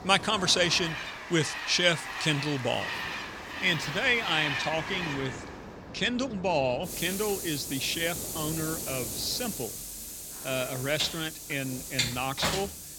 my conversation with Chef Kendall Ball. And today I am talking with Kendall Ball. Kendall is the chef owner of Simple, uh, a restaurant in in Knoxville.